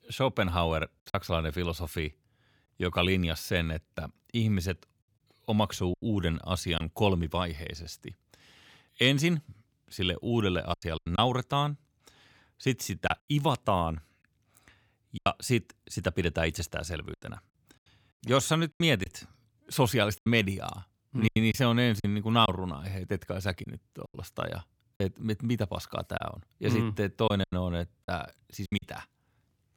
Schopenhauer, saksalainen filosofi, joka linjasi sen, että ihmiset omaksuu uuden asian kolmivaiheisesti. Ensin sille uudelle asialle nauretaan, sit sitä ivataan ja sit sitä pidetään itsestäänselvyytenä. Jos sä nyt mietit sosiaalista mediaa, hmm. niin, niin se on ensin niinku naurunaiheet, et säkin nyt tollasta ja et, et mitä paskaa tämä on. Ja hmm. sitten toinen on, että siis mitä?